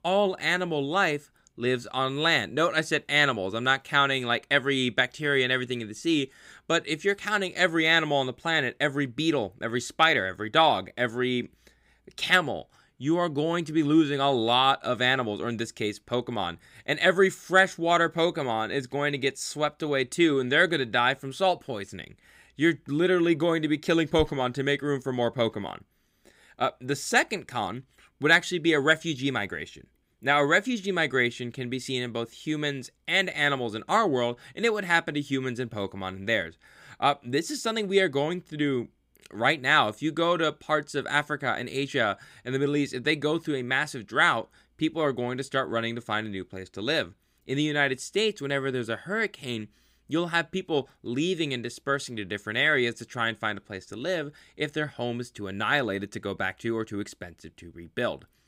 all animal life. Lives on land. Note I said animals. I'm not counting like every bacteria and everything in the sea, but if you're counting every animal on the planet, every beetle, every spider, every dog, every camel, you are going to be losing a lot of animals, or in this case, Pokemon. And every freshwater Pokemon is going to get swept away too, and they're going to die from salt poisoning. You're literally going to be killing Pokemon to make room for more Pokemon. Uh, the second con would actually be a refugee migration. Now, a refugee migration can be seen in both humans and animals in our world, and it would happen to humans and Pokemon in theirs. Uh, this is something we are going through right now. If you go to parts of Africa and Asia and the Middle East, if they go through a massive drought, people are going to start running to find a new place to live. In the United States, whenever there's a hurricane, you'll have people leaving and dispersing to different areas to try and find a place to live if their home is too annihilated to go back to or too expensive to rebuild.